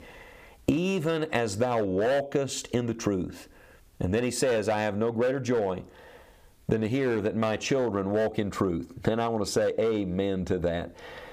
even as thou walkest in the truth. And then he says, I have no greater joy than to hear that my children walk in truth. And I want to say amen to that.